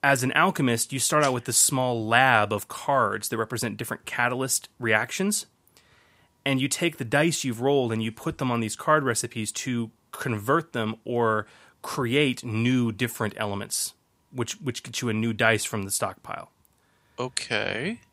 as an alchemist you start out with this small lab of cards that represent different catalyst reactions and you take the dice you've rolled and you put them on these card recipes to convert them or create new different elements which which gets you a new dice from the stockpile okay